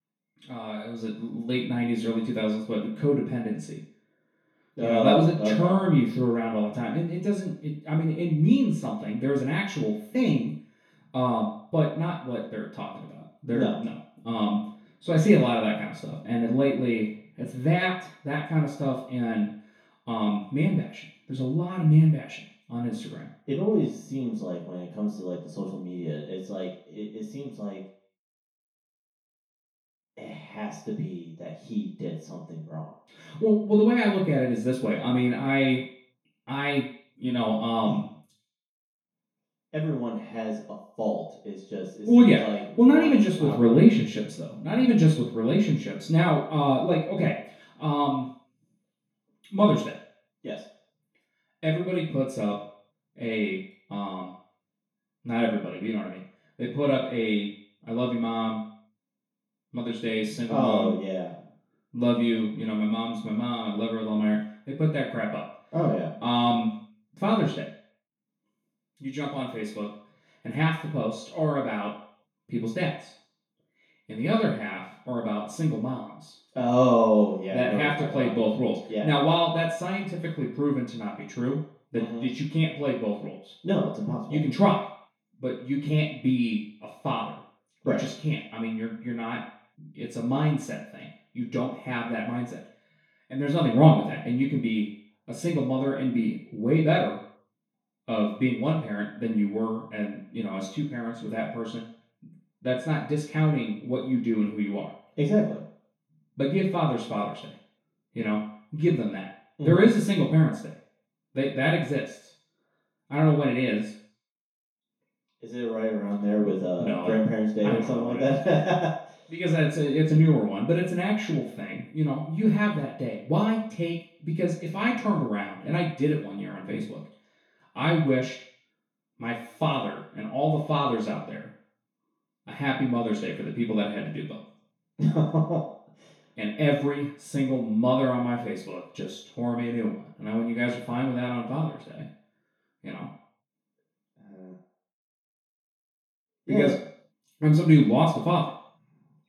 uh it was it late 90s early 2000s but codependency you know that was a oh, okay. term you threw around all the time, and it doesn't. It, I mean, it means something. There is an actual thing, um, but not what they're talking about. They're no. no. Um, so I see a lot of that kind of stuff, and it, lately, it's that that kind of stuff and um, man bashing. There's a lot of man bashing on Instagram. It always seems like when it comes to like the social media, it's like it, it seems like. It has to be that he did something wrong. Well well the way I look at it is this way. I mean, I I, you know, um, everyone has a fault. It's just it's well, yeah. like Well, not even just louder. with relationships though. Not even just with relationships. Now, uh, like, okay. Um, Mother's Day. Yes. Everybody puts up a um, not everybody, but you know what I mean. They put up a I love you, mom mother's day single oh, mom oh yeah love you you know my mom's my mom i love her with all my heart they put that crap up oh yeah um father's day you jump on facebook and half the posts are about people's dads and the other half are about single moms oh yeah that have to play about. both roles yeah now while that's scientifically proven to not be true that, mm-hmm. that you can't play both roles no it's impossible you can try but you can't be a father you right. just can't i mean you're you're not it's a mindset thing you don't have that mindset and there's nothing wrong with that and you can be a single mother and be way better of being one parent than you were and you know as two parents with that person that's not discounting what you do and who you are exactly but give fathers fathers day you know give them that mm-hmm. there is a single parent's day they that exists i don't know when it is is it right around there with uh, no, grandparents day I or something like that it because it's a, it's a newer one but it's an actual thing you know you have that day why take because if i turned around and i did it one year on facebook i wished my father and all the fathers out there a happy mother's day for the people that had to do both. and every single mother on my facebook just tore me a new one and i went you guys are fine with that on father's day you know. uh. Uh-huh because yeah. I'm somebody who lost a father.